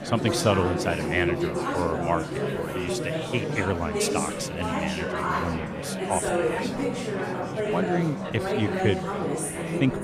something subtle inside a manager or a market or he used to hate airline stocks and any manager who owned them was off the list. I was wondering if you could think